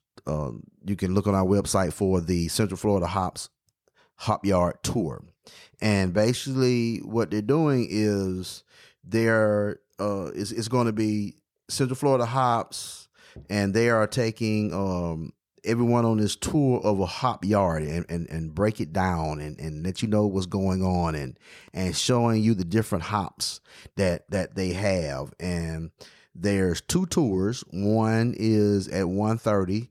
uh, you can look on our website for the Central Florida Hops Hop Yard Tour. And basically, what they're doing is they're is uh, it's, it's gonna be Central Florida hops and they are taking um, everyone on this tour of a hop yard and, and, and break it down and and let you know what's going on and and showing you the different hops that that they have and there's two tours one is at one thirty